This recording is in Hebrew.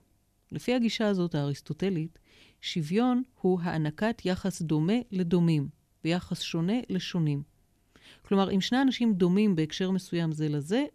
לפי הגישה הזאת, האריסטוטלית, שוויון הוא הענקת יחס דומה לדומים ויחס שונה לשונים. כלומר, אם שני אנשים דומים בהקשר מסוים זה לזה,